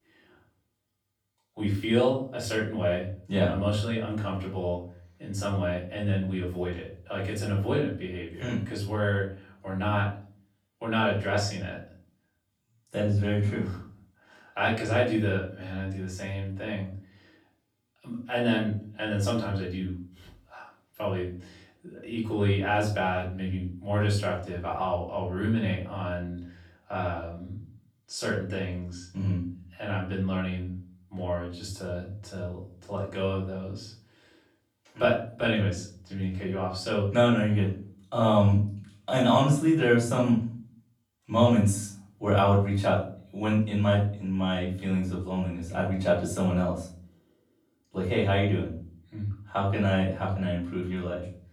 we feel a certain way, yeah. emotionally uncomfortable in some way, and then we avoid it, like it's an avoidant behavior because hmm. we're we're not we're not addressing it. That is very true. I because I do the man I do the same thing, and then and then sometimes I do, probably. Equally as bad, maybe more destructive. I'll, I'll ruminate on um, certain things. Mm-hmm. And I've been learning more just to, to, to let go of those. Mm-hmm. But, but, anyways, do me to cut you off. So, no, no, you're good. Um, and honestly, there are some moments where I would reach out when in my, in my feelings of loneliness, I'd reach out to someone else like, hey, how are you doing? Mm. How, can I, how can I improve your life?